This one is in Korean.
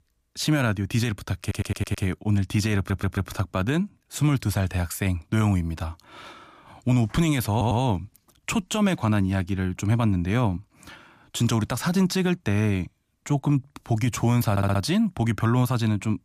심야라디오 DJ를 부탁해 오늘 DJ를 부탁받은 22살 대학생 노영우입니다. 오늘 오프닝에서 초점에 관한 이야기를 좀 해봤는데요. 진짜 우리 딱 사진 찍을 때 조금 보기 좋은 사진 보기 별로 사진은 좀